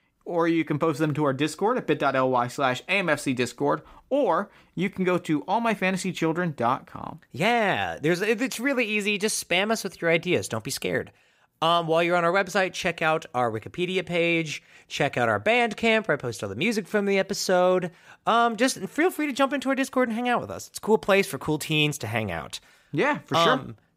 or you can post them to our Discord at bit.ly slash AMFC Discord or you can go to allmyfantasychildren.com. Yeah, there's, it's really easy. Just spam us with your ideas. Don't be scared. Um, while you're on our website, check out our Wikipedia page, check out our band camp where I post all the music from the episode. Um, just feel free to jump into our Discord and hang out with us. It's a cool place for cool teens to hang out. Yeah, for um,